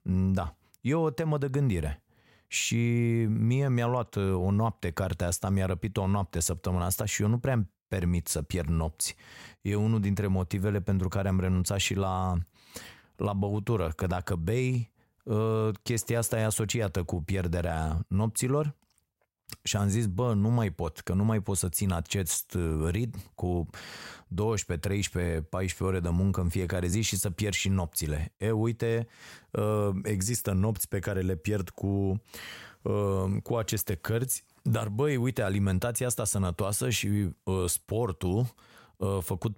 Da, e o temă de gândire. Și mie mi-a luat o noapte cartea asta, mi-a răpit o noapte săptămâna asta și eu nu prea am permit să pierd nopți. E unul dintre motivele pentru care am renunțat și la, la băutură, că dacă bei, chestia asta e asociată cu pierderea nopților și am zis, bă, nu mai pot, că nu mai pot să țin acest ritm cu 12, 13, 14 ore de muncă în fiecare zi și să pierd și nopțile. E, uite, există nopți pe care le pierd cu, cu aceste cărți, dar băi, uite, alimentația asta sănătoasă și sportul făcut